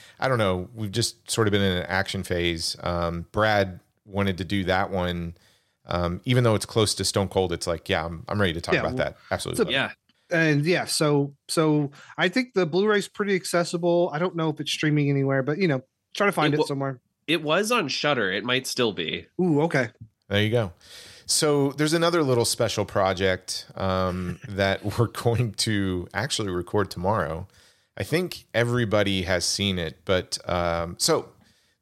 I don't know. We've just sort of been in an action phase. Um, Brad wanted to do that one. Um, even though it's close to stone cold, it's like, yeah, I'm, I'm ready to talk yeah, about we, that. Absolutely. So, yeah. And yeah, so, so I think the blu-ray is pretty accessible. I don't know if it's streaming anywhere, but you know, try to find it, it well, somewhere. It was on Shutter. It might still be. Ooh, okay. There you go. So there's another little special project um, that we're going to actually record tomorrow. I think everybody has seen it, but um, so